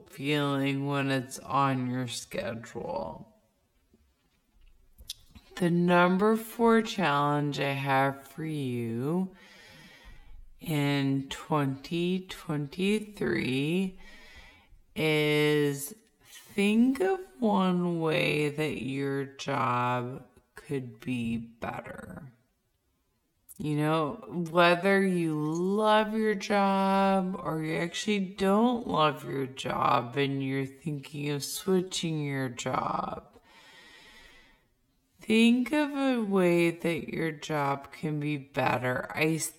feeling when it's on your schedule. The number four challenge I have for you in 2023 is think of one way that your job could be better. You know, whether you love your job or you actually don't love your job and you're thinking of switching your job, think of a way that your job can be better. I